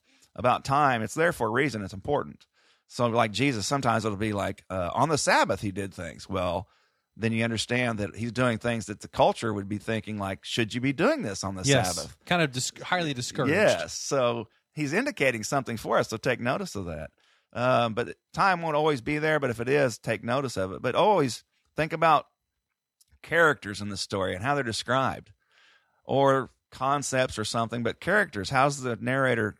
about time, it's there for a reason, it's important so like jesus sometimes it'll be like uh, on the sabbath he did things well then you understand that he's doing things that the culture would be thinking like should you be doing this on the yes. sabbath kind of dis- highly discouraged yes so he's indicating something for us so take notice of that um, but time won't always be there but if it is take notice of it but always think about characters in the story and how they're described or concepts or something but characters how's the narrator